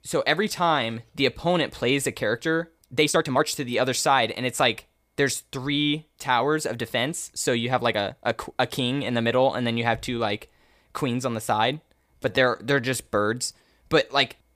so every time the opponent plays a character, they start to march to the other side and it's like there's three towers of defense. So you have like a a, a king in the middle and then you have two like queens on the side, but they're they're just birds. But like